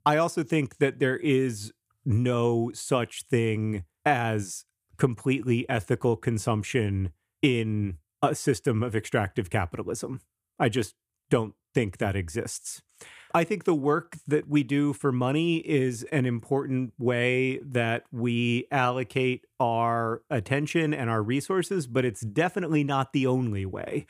i also think that there is no such thing as completely ethical consumption in a system of extractive capitalism i just don't think that exists I think the work that we do for money is an important way that we allocate. Our attention and our resources, but it's definitely not the only way,